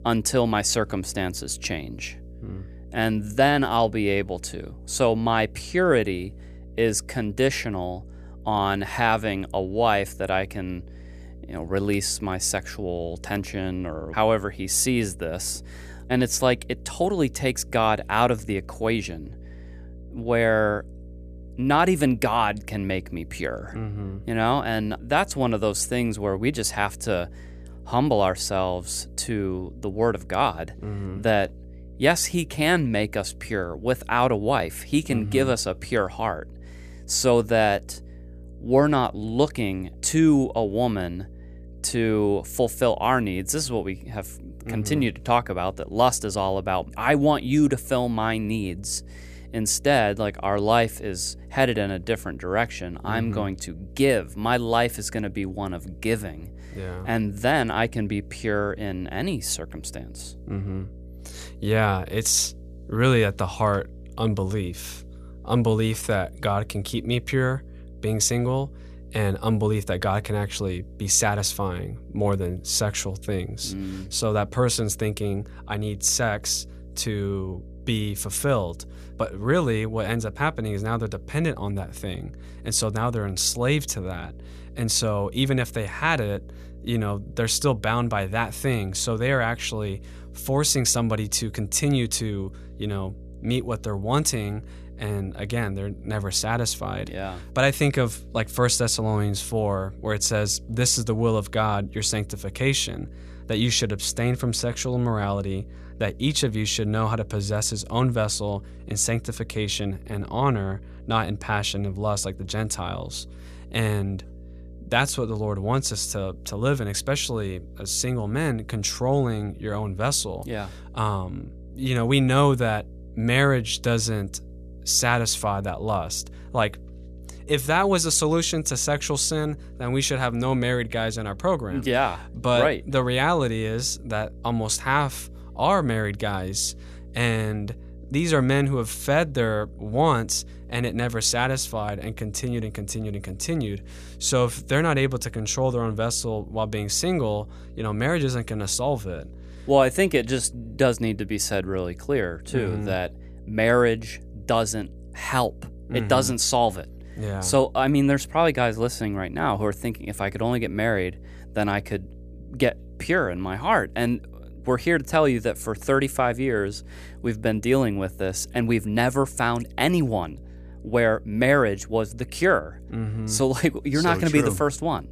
until my circumstances change hmm. and then i'll be able to so my purity is conditional on having a wife that i can you know release my sexual tension or however he sees this and it's like it totally takes god out of the equation where not even god can make me pure mm-hmm. you know and that's one of those things where we just have to humble ourselves to the word of god mm-hmm. that yes he can make us pure without a wife he can mm-hmm. give us a pure heart so that we're not looking to a woman to fulfill our needs. This is what we have continued mm-hmm. to talk about that lust is all about. I want you to fill my needs. Instead, like our life is headed in a different direction. Mm-hmm. I'm going to give. My life is going to be one of giving. Yeah. And then I can be pure in any circumstance. Mm-hmm. Yeah, it's really at the heart unbelief. Unbelief that God can keep me pure, being single and unbelief that god can actually be satisfying more than sexual things mm. so that person's thinking i need sex to be fulfilled but really what ends up happening is now they're dependent on that thing and so now they're enslaved to that and so even if they had it you know they're still bound by that thing so they're actually forcing somebody to continue to you know meet what they're wanting and again they're never satisfied yeah. but i think of like 1st Thessalonians 4 where it says this is the will of god your sanctification that you should abstain from sexual immorality that each of you should know how to possess his own vessel in sanctification and honor not in passion of lust like the gentiles and that's what the lord wants us to to live in especially as single men controlling your own vessel yeah um you know we know that marriage doesn't Satisfy that lust. Like, if that was a solution to sexual sin, then we should have no married guys in our program. Yeah. But right. the reality is that almost half are married guys. And these are men who have fed their wants and it never satisfied and continued and continued and continued. So if they're not able to control their own vessel while being single, you know, marriage isn't going to solve it. Well, I think it just does need to be said really clear, too, mm-hmm. that. Marriage doesn't help. Mm-hmm. It doesn't solve it. Yeah. So, I mean, there's probably guys listening right now who are thinking if I could only get married, then I could get pure in my heart. And we're here to tell you that for 35 years, we've been dealing with this and we've never found anyone where marriage was the cure. Mm-hmm. So, like, you're not so going to be the first one.